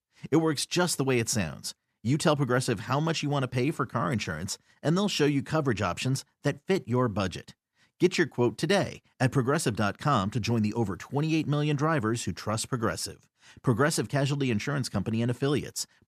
It works just the way it sounds. You tell Progressive how much you want to pay for car insurance, and they'll show you coverage options that fit your budget. Get your quote today at progressive.com to join the over 28 million drivers who trust Progressive. Progressive Casualty Insurance Company and Affiliates.